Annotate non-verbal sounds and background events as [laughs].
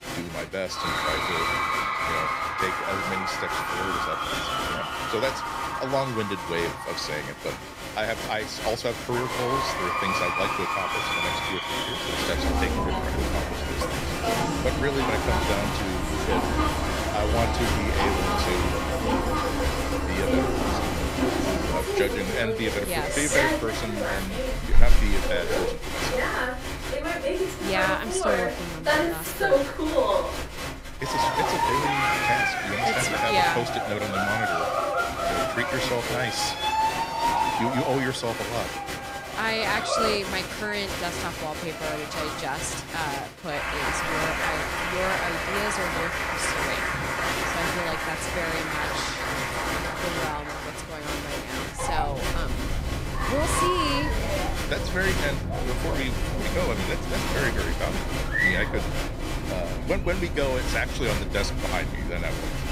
do my best and try to you know take as many steps forward as i possibly can so that's a long-winded way of, of saying it but I, have, I also have career goals there are things i'd like to accomplish in the next two or three years there are steps i'm taking to try to accomplish those things mm-hmm. but really when it comes down to it I want to be able to be a better person without judging, and be a better yes. per, be a better person, and be, not be a bad person to myself. Yeah, I'm still working on that last part. It's a it's a daily task. You almost it's, have to have yeah. a post it note on the monitor say, "Treat yourself nice. [laughs] you you owe yourself a lot." I actually, my current desktop wallpaper, which I just uh, put, is your I, your ideas are worth pursuing so i feel like mm-hmm. that's very much the realm of what's going on right now yeah. so um, we'll see that's very and before we before we go i mean that's that's very very valuable i mean i could uh, when when we go it's actually on the desk behind me and i won't